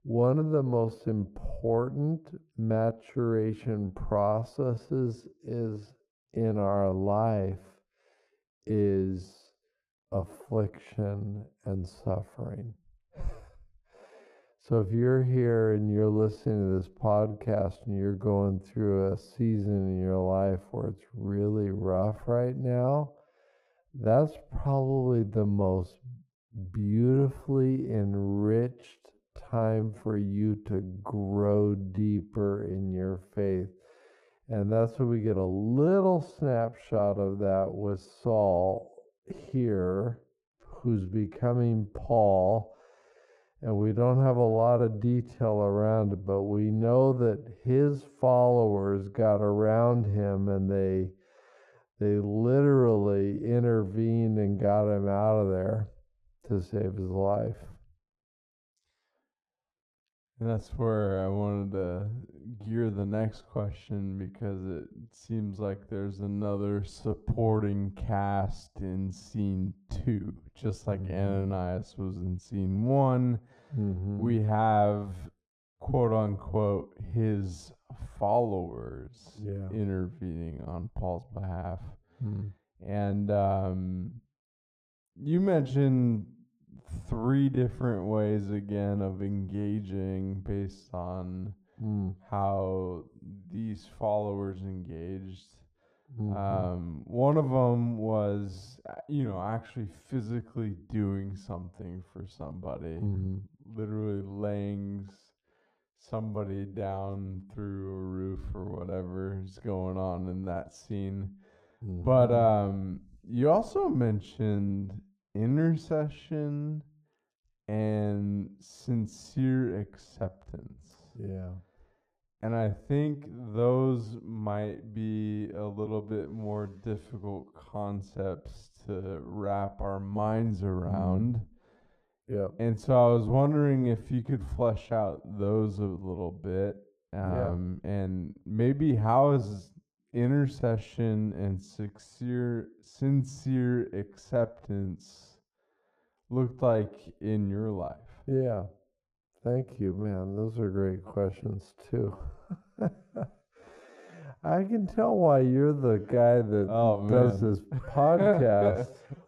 one of the most important maturation processes is in our life is affliction and suffering. so if you're here and you're listening to this podcast and you're going through a season in your life where it's really rough right now that's probably the most beautifully enriched time for you to grow deeper in your faith and that's where we get a little snapshot of that with Saul here who's becoming Paul and we don't have a lot of detail around it but we know that his followers got around him and they they literally intervened and got him out of there to save his life and that's where i wanted to gear the next question because it seems like there's another supporting cast in scene 2 just like mm-hmm. Ananias was in scene 1 mm-hmm. we have quote unquote his followers yeah. intervening on Paul's behalf. Mm. And um you mentioned three different ways again of engaging based on mm. how these followers engaged. Mm-hmm. Um one of them was you know actually physically doing something for somebody mm-hmm. literally laying somebody down through a roof or whatever is going on in that scene. Mm-hmm. But um you also mentioned intercession and sincere acceptance. Yeah and i think those might be a little bit more difficult concepts to wrap our minds around mm-hmm. yep. and so i was wondering if you could flesh out those a little bit um, yep. and maybe how is intercession and sincere, sincere acceptance looked like in your life yeah thank you man those are great questions too i can tell why you're the guy that oh, does man. this podcast